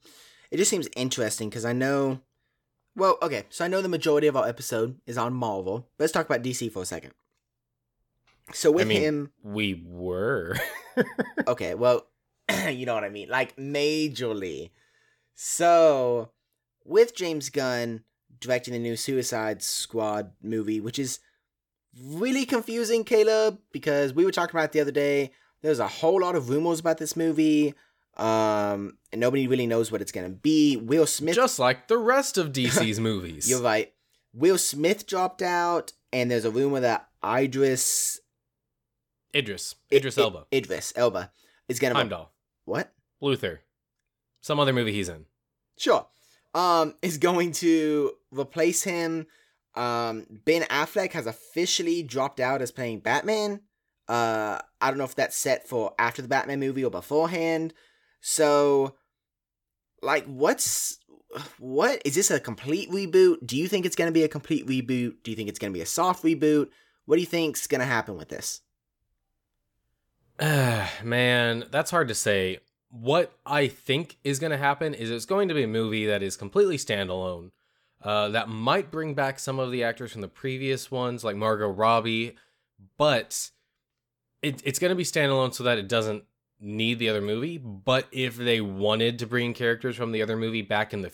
It just seems interesting because I know, well, okay, so I know the majority of our episode is on Marvel. Let's talk about DC for a second. So with I mean, him, we were okay. Well, you know what I mean, like majorly. So with James Gunn directing the new Suicide Squad movie, which is really confusing, Caleb, because we were talking about it the other day. There's a whole lot of rumors about this movie, um, and nobody really knows what it's going to be. Will Smith, just like the rest of DC's movies, you're right. Will Smith dropped out, and there's a rumor that Idris. Idris. Idris I, Elba. I, Idris Elba is gonna run- what? Luther. Some other movie he's in. Sure. Um, is going to replace him. Um Ben Affleck has officially dropped out as playing Batman. Uh I don't know if that's set for after the Batman movie or beforehand. So like what's what is this a complete reboot? Do you think it's gonna be a complete reboot? Do you think it's gonna be a soft reboot? What do you think's gonna happen with this? Uh, man that's hard to say what i think is going to happen is it's going to be a movie that is completely standalone uh, that might bring back some of the actors from the previous ones like margot robbie but it, it's going to be standalone so that it doesn't need the other movie but if they wanted to bring characters from the other movie back in the